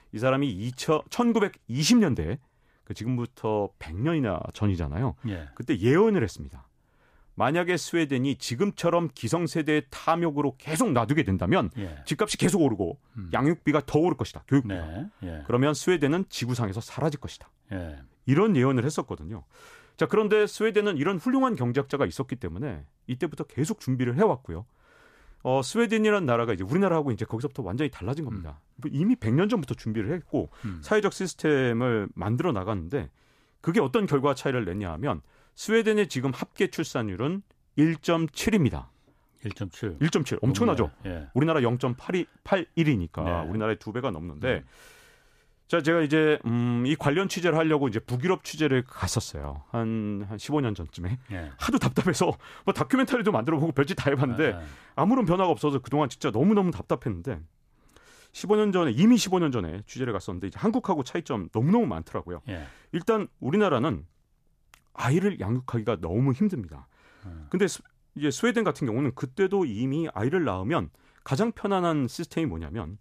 이 사람이 1920년대에 그 지금부터 100년이나 전이잖아요. 예. 그때 예언을 했습니다. 만약에 스웨덴이 지금처럼 기성세대의 탐욕으로 계속 놔두게 된다면 예. 집값이 계속 오르고 음. 양육비가 더 오를 것이다. 교육비가. 예. 예. 그러면 스웨덴은 지구상에서 사라질 것이다. 예. 이런 예언을 했었거든요. 자, 그런데 스웨덴은 이런 훌륭한 경작자가 있었기 때문에 이때부터 계속 준비를 해왔고요. 어, 스웨덴이라는 나라가 이제 우리나라하고 이제 거기서부터 완전히 달라진 겁니다. 음. 이미 100년 전부터 준비를 했고 음. 사회적 시스템을 만들어 나갔는데 그게 어떤 결과 차이를 냈냐 하면 스웨덴의 지금 합계 출산율은 1.7입니다. 1.7. 1.7. 엄청나죠. 예. 우리나라 0.8이 81이니까. 네. 우리나라의 두 배가 넘는데. 네. 자, 제가 이제 음이 관련 취재를 하려고 이제 부기럽 취재를 갔었어요. 한한 한 15년 전쯤에. 네. 하도 답답해서 뭐 다큐멘터리도 만들어 보고 별짓 다해 봤는데 아무런 변화가 없어서 그동안 진짜 너무 너무 답답했는데. 15년 전에 이미 15년 전에 취재를 갔었는데 이제 한국하고 차이점 너무너무 많더라고요. 네. 일단 우리나라는 아이를 양육하기가 너무 힘듭니다 근데 스, 이제 스웨덴 같은 경우는 그때도 이미 아이를 낳으면 가장 편안한 시스템이 뭐냐면